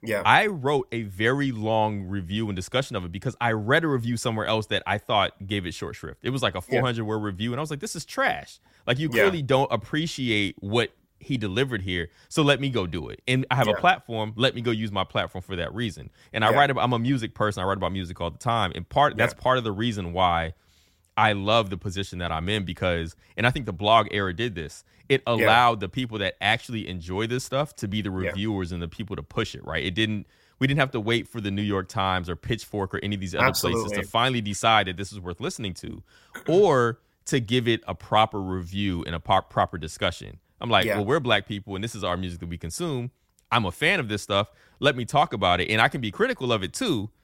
yeah i wrote a very long review and discussion of it because i read a review somewhere else that i thought gave it short shrift it was like a 400 yeah. word review and i was like this is trash like you clearly yeah. don't appreciate what he delivered here so let me go do it and i have yeah. a platform let me go use my platform for that reason and i yeah. write about i'm a music person i write about music all the time and part yeah. that's part of the reason why I love the position that I'm in because and I think the blog era did this. It allowed yeah. the people that actually enjoy this stuff to be the reviewers yeah. and the people to push it, right? It didn't we didn't have to wait for the New York Times or Pitchfork or any of these other Absolutely. places to finally decide that this is worth listening to or to give it a proper review and a pro- proper discussion. I'm like, yeah. "Well, we're black people and this is our music that we consume. I'm a fan of this stuff. Let me talk about it and I can be critical of it too,